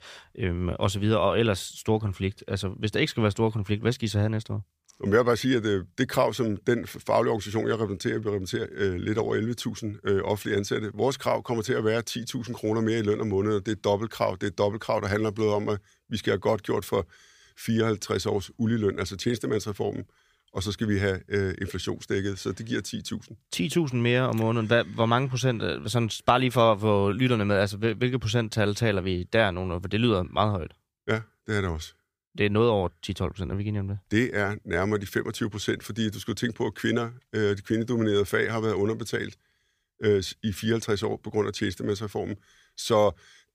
øh, og så videre, og ellers stor konflikt. Altså, hvis der ikke skal være stor konflikt, hvad skal I så have næste år? Jeg vil bare sige, at det krav, som den faglige organisation, jeg repræsenterer, vi repræsenterer lidt over 11.000 offentlige ansatte. Vores krav kommer til at være 10.000 kroner mere i løn om måneden, det er dobbeltkrav. Det er dobbeltkrav, der handler blevet om, at vi skal have godt gjort for 54 års uliløn, altså tjenestemandsreformen, og så skal vi have inflationsdækket, så det giver 10.000. 10.000 mere om måneden. hvor mange procent, sådan, bare lige for at få lytterne med, altså hvilke procenttal taler vi der nogle? for det lyder meget højt. Ja, det er det også. Det er noget over 10-12 procent, vi kan det. Det er nærmere de 25 procent, fordi du skal tænke på, at kvinder, øh, de kvindedominerede fag har været underbetalt øh, i 54 år på grund af tjenestemæssereformen. Så